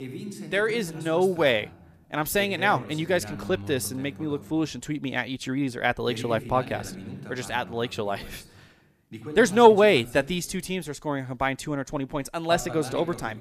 There is no way. And I'm saying it now, and you guys can clip this and make me look foolish and tweet me at each Reedes or at the Lakeshore Life podcast or just at the Lakeshore Life there's no way that these two teams are scoring a combined 220 points unless it goes to